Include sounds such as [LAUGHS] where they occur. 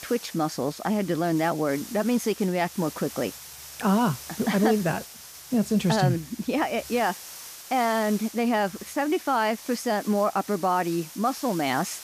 twitch muscles. I had to learn that word. That means they can react more quickly. Ah, I believe that. That's interesting. [LAUGHS] um, yeah, yeah, and they have seventy five percent more upper body muscle mass,